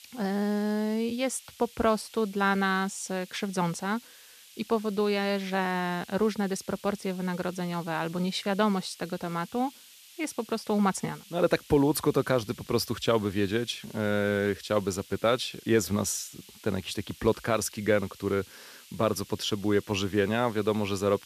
jest po prostu dla nas krzywdząca. I powoduje, że różne dysproporcje wynagrodzeniowe albo nieświadomość tego tematu. Jest po prostu umacniana. No ale tak po ludzku to każdy po prostu chciałby wiedzieć, e, chciałby zapytać. Jest w nas ten jakiś taki plotkarski gen, który bardzo potrzebuje pożywienia. Wiadomo, że